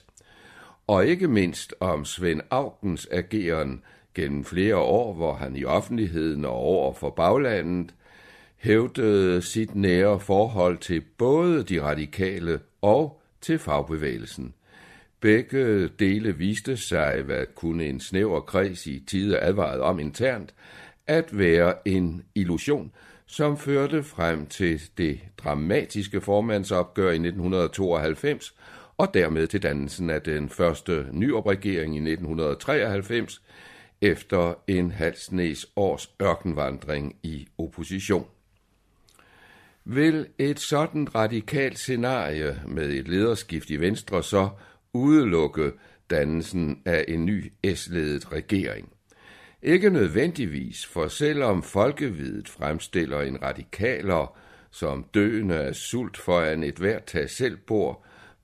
Og ikke mindst om Svend Augens ageren gennem flere år, hvor han i offentligheden og over for baglandet hævdede sit nære forhold til både de radikale og til fagbevægelsen. Begge dele viste sig, hvad kunne en snæver kreds i tide advaret om internt, at være en illusion, som førte frem til det dramatiske formandsopgør i 1992 og dermed til dannelsen af den første nyopregering i 1993 efter en halvsnæs års ørkenvandring i opposition. Vil et sådan radikalt scenarie med et lederskift i Venstre så udelukke dannelsen af en ny S-ledet regering? Ikke nødvendigvis, for selvom folkevidet fremstiller en radikaler, som døende af sult foran et hvert tag selv bor,